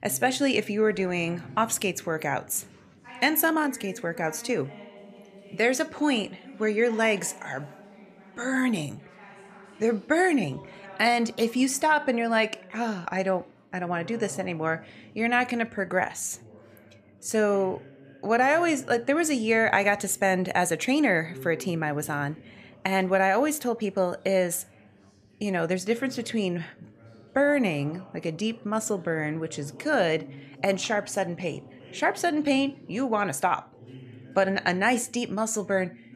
especially if you are doing off skates workouts and some on skates workouts too. There's a point where your legs are burning. They're burning. And if you stop and you're like, oh, I don't I don't want to do this anymore, you're not gonna progress. So what I always like, there was a year I got to spend as a trainer for a team I was on, and what I always told people is you know, there's a difference between burning, like a deep muscle burn, which is good, and sharp, sudden pain. Sharp, sudden pain, you wanna stop. But in a nice, deep muscle burn,